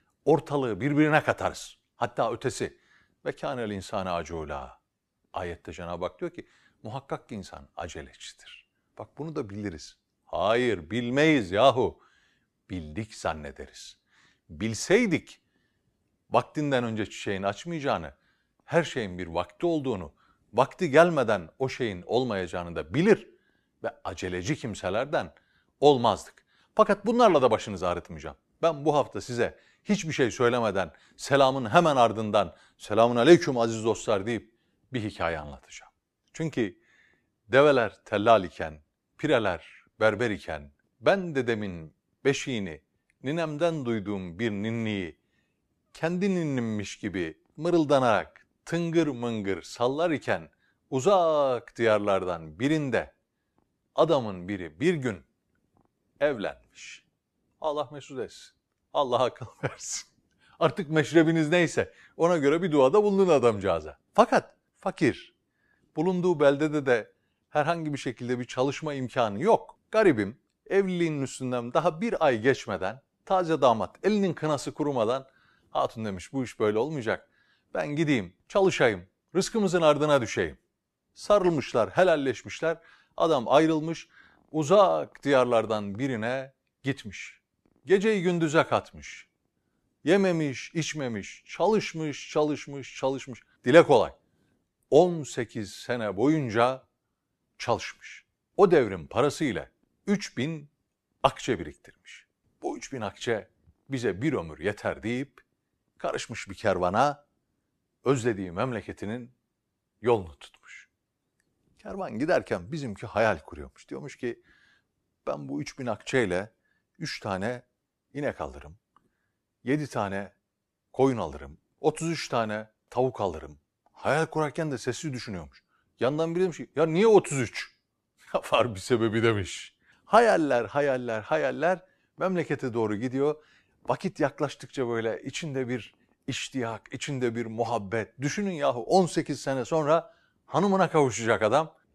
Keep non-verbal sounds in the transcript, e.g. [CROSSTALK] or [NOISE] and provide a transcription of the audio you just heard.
ortalığı birbirine katarız. Hatta ötesi. وَكَانَ الْاِنْسَانَ اَجُولًا Ayette Cenab-ı Hak diyor ki, Muhakkak ki insan aceleçtir. Bak bunu da biliriz. Hayır bilmeyiz yahu. Bildik zannederiz. Bilseydik vaktinden önce çiçeğin açmayacağını, her şeyin bir vakti olduğunu, vakti gelmeden o şeyin olmayacağını da bilir ve aceleci kimselerden olmazdık. Fakat bunlarla da başınızı ağrıtmayacağım. Ben bu hafta size hiçbir şey söylemeden selamın hemen ardından selamun aleyküm aziz dostlar deyip bir hikaye anlatacağım. Çünkü develer tellal iken, pireler berber iken, ben dedemin beşiğini, ninemden duyduğum bir ninniyi kendi gibi mırıldanarak tıngır mıngır sallar iken uzak diyarlardan birinde adamın biri bir gün evlenmiş. Allah mesut etsin. Allah akıl versin. Artık meşrebiniz neyse ona göre bir duada bulunun adamcağıza. Fakat fakir bulunduğu beldede de herhangi bir şekilde bir çalışma imkanı yok. Garibim evliliğin üstünden daha bir ay geçmeden taze damat elinin kınası kurumadan hatun demiş bu iş böyle olmayacak. Ben gideyim çalışayım rızkımızın ardına düşeyim. Sarılmışlar helalleşmişler Adam ayrılmış, uzak diyarlardan birine gitmiş. Geceyi gündüze katmış. Yememiş, içmemiş, çalışmış, çalışmış, çalışmış. Dile kolay. 18 sene boyunca çalışmış. O devrin parasıyla 3000 akçe biriktirmiş. Bu 3000 akçe bize bir ömür yeter deyip karışmış bir kervana özlediği memleketinin yolunu tutmuş. Kervan giderken bizimki hayal kuruyormuş. Diyormuş ki ben bu 3000 bin akçeyle 3 tane inek alırım. 7 tane koyun alırım. 33 tane tavuk alırım. Hayal kurarken de sessiz düşünüyormuş. Yandan biri demiş ki ya niye 33? [LAUGHS] var bir sebebi demiş. Hayaller hayaller hayaller memlekete doğru gidiyor. Vakit yaklaştıkça böyle içinde bir iştiyak, içinde bir muhabbet. Düşünün yahu 18 sene sonra hanımına kavuşacak adam.